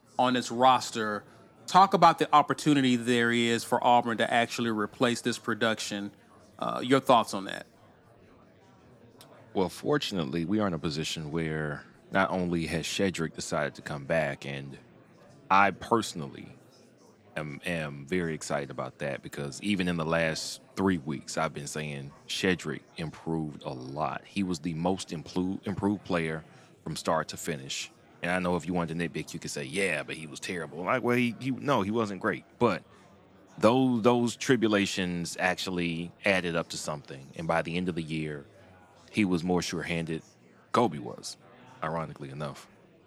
on its roster, talk about the opportunity there is for Auburn to actually replace this production. Uh, your thoughts on that? Well, fortunately, we are in a position where not only has Shedrick decided to come back, and I personally am, am very excited about that because even in the last three weeks, I've been saying Shedrick improved a lot. He was the most improve, improved player from start to finish. And I know if you wanted to nitpick, you could say, "Yeah, but he was terrible." Like, well, he, he no, he wasn't great. But those those tribulations actually added up to something. And by the end of the year. He was more sure-handed. Kobe was, ironically enough,